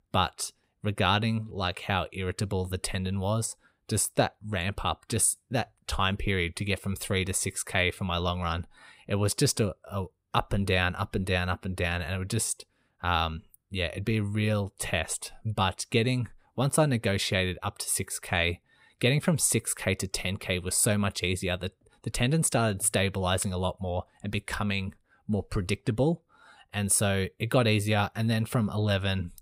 but regarding like how irritable the tendon was, just that ramp up, just that time period to get from three to six k for my long run, it was just a, a up and down, up and down, up and down, and it was just. um yeah it'd be a real test but getting once i negotiated up to 6k getting from 6k to 10k was so much easier that the tendon started stabilizing a lot more and becoming more predictable and so it got easier and then from 11